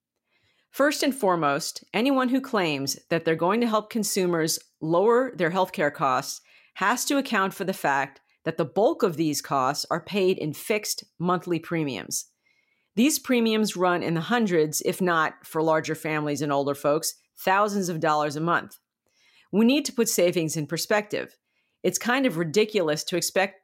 First and foremost, anyone who claims that they're going to help consumers lower their health care costs has to account for the fact that the bulk of these costs are paid in fixed monthly premiums. These premiums run in the hundreds, if not for larger families and older folks, thousands of dollars a month. We need to put savings in perspective. It's kind of ridiculous to expect